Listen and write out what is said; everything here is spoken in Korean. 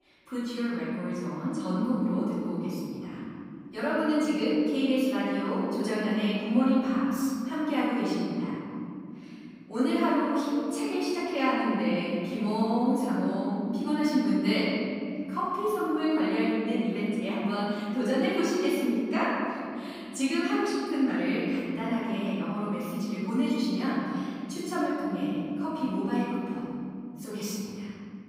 Put Your Records On 전곡으로 듣고 오겠습니다 여러분은 지금 KBS 라디오 조정현의 굿모닝 팝스 함께하고 계십니다 오늘 하루 힘차게 시작해야 하는데 비몽사몽 피곤하신 분들 커피 선물 걸려있는 이벤트에 한번 도전해 보시겠습니까? 지금 하고 싶은 말을 간단하게 영어로 메시지를 보내주시면 추첨을 통해 커피 모바일 쿠폰 쏘겠습니다.